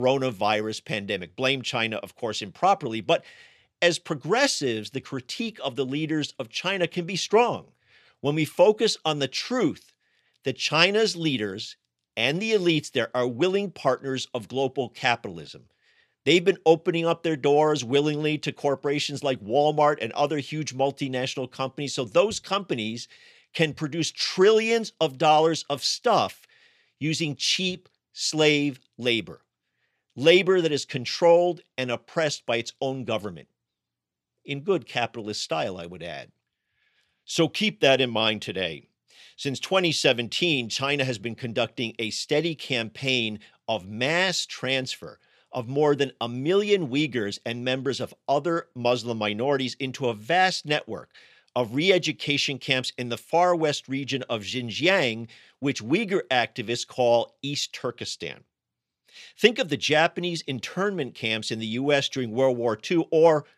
pandemic. Blame China, of course, improperly. But as progressives, the critique of the leaders of China can be strong when we focus on the truth that China's leaders and the elites there are willing partners of global capitalism. They've been opening up their doors willingly to corporations like Walmart and other huge multinational companies. So, those companies can produce trillions of dollars of stuff using cheap slave labor labor that is controlled and oppressed by its own government. In good capitalist style, I would add. So, keep that in mind today. Since 2017, China has been conducting a steady campaign of mass transfer. Of more than a million Uyghurs and members of other Muslim minorities into a vast network of re education camps in the far west region of Xinjiang, which Uyghur activists call East Turkestan. Think of the Japanese internment camps in the U.S. during World War II or